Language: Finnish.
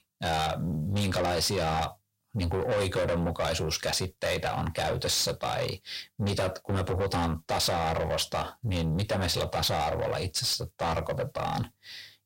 minkälaisia oikeudenmukaisuuskäsitteitä on käytössä tai mitä kun me puhutaan tasa-arvosta, niin mitä me sillä tasa-arvolla itse asiassa tarkoitetaan.